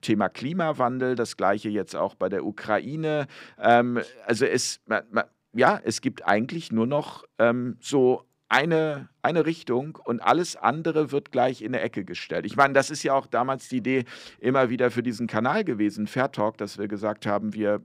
Thema Klimawandel, das gleiche jetzt auch bei der Ukraine. Ähm, also es, ja, es gibt eigentlich nur noch ähm, so. Eine, eine Richtung und alles andere wird gleich in eine Ecke gestellt. Ich meine, das ist ja auch damals die Idee immer wieder für diesen Kanal gewesen, Fair Talk, dass wir gesagt haben, wir